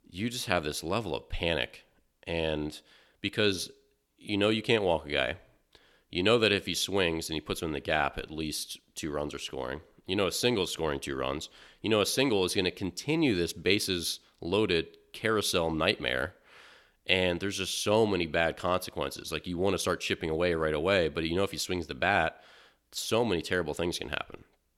you just have this level of panic. And because you know you can't walk a guy, you know that if he swings and he puts him in the gap, at least two runs are scoring. You know a single is scoring two runs. You know a single is going to continue this bases loaded. Carousel nightmare, and there's just so many bad consequences. Like, you want to start chipping away right away, but you know, if he swings the bat, so many terrible things can happen.